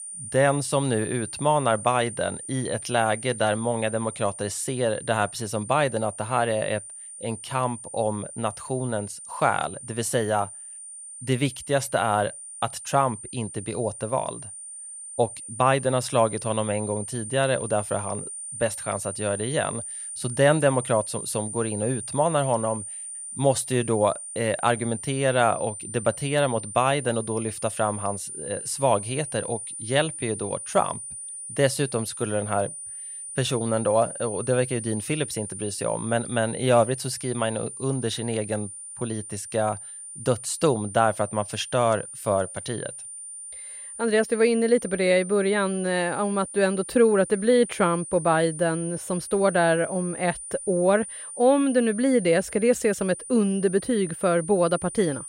den som nu utmanar Biden i ett läge där många demokrater ser det här precis som Biden, att det här är ett, en kamp om nationens själ, det vill säga det viktigaste är att Trump inte blir återvald och Biden har slagit honom en gång tidigare och därför har han bäst chans att göra det igen. Så den demokrat som, som går in och utmanar honom måste ju då eh, argumentera och debattera mot Biden och då lyfta fram hans eh, svagheter och hjälper ju då Trump. Dessutom skulle den här personen då, och det verkar ju Dean Phillips inte bry sig om, men, men i övrigt så skriver man under sin egen politiska dödsdom därför att man förstör för partiet. Andreas, du var inne lite på det i början om att du ändå tror att det blir Trump och Biden som står där om ett år. Om det nu blir det, ska det ses som ett underbetyg för båda partierna?